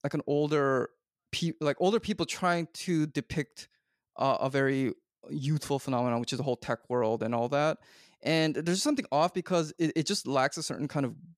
like an older, pe- like older people trying to depict uh, a very youthful phenomenon, which is the whole tech world and all that. And there's something off because it, it just lacks a certain kind of